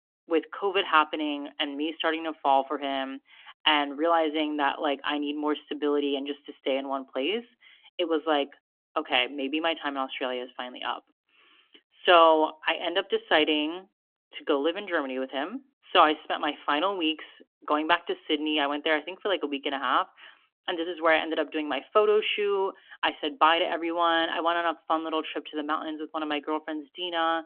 with covid happening and me starting to fall for him and realizing that like i need more stability and just to stay in one place it was like okay maybe my time in australia is finally up so i end up deciding to go live in germany with him so i spent my final weeks going back to sydney i went there i think for like a week and a half and this is where i ended up doing my photo shoot i said bye to everyone i went on a fun little trip to the mountains with one of my girlfriends dina